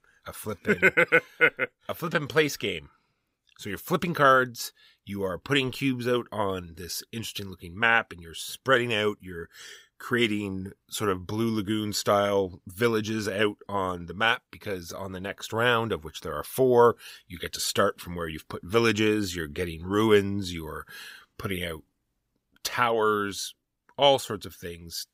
A flipping flip place game. So you're flipping cards, you are putting cubes out on this interesting looking map, and you're spreading out, you're creating sort of Blue Lagoon style villages out on the map because on the next round, of which there are four, you get to start from where you've put villages, you're getting ruins, you're putting out towers, all sorts of things,